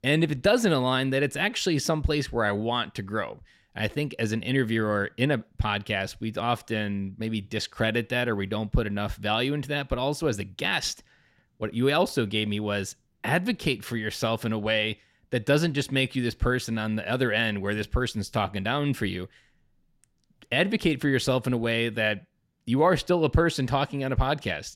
And if it doesn't align, that it's actually someplace where I want to grow i think as an interviewer in a podcast we often maybe discredit that or we don't put enough value into that but also as a guest what you also gave me was advocate for yourself in a way that doesn't just make you this person on the other end where this person's talking down for you advocate for yourself in a way that you are still a person talking on a podcast